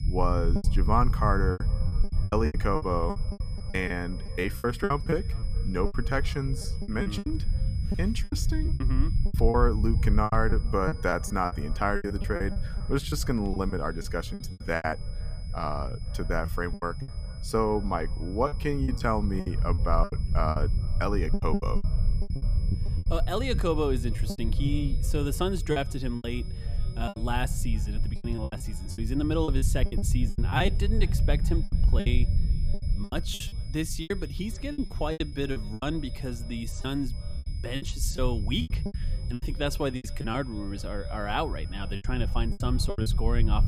was Javon Carter, elliot Kobo, and a first-round pick, no protections mentioned. Mm. Interesting mm-hmm. for Luke Kennard, but that's not the entirety of the trade. We're just gonna limit our discussion to that uh to that framework. So, Mike, what can you tell me about uh Elia Kobo? Oh, uh, Elia Kobo is interesting. He so the Suns drafted him late uh, last season, at the beginning of last season. So he's in the middle of his second season. I didn't expect him to play much this year, but he's getting quite a bit of run because the Suns. Bench is so weak. And I think that's why these Canard rumors are are out right now. They're trying to find some sort of scoring off